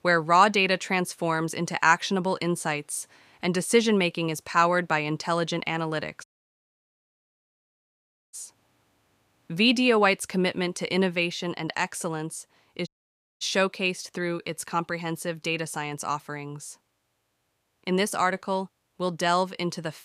where raw data transforms into actionable insights and decision making is powered by intelligent analytics. V. D. O. White's commitment to innovation and excellence is showcased through its comprehensive data science offerings. In this article, we'll delve into the